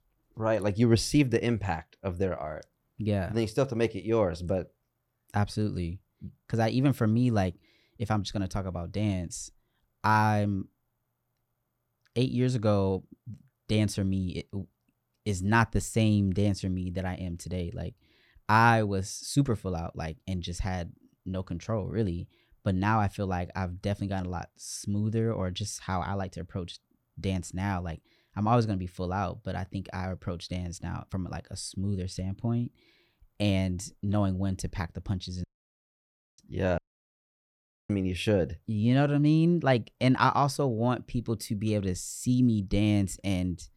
Right, like you receive the impact of their art. Yeah. And then you still have to make it yours, but. Absolutely. Cause I, even for me, like, if I'm just gonna talk about dance, I'm eight years ago, dancer me is it, not the same dancer me that I am today. Like I was super full out, like, and just had no control really. But now I feel like I've definitely gotten a lot smoother or just how I like to approach dance now like i'm always going to be full out but i think i approach dance now from like a smoother standpoint and knowing when to pack the punches in yes doesn't mean you should you know what i mean like and i also want people to be able to see me dance and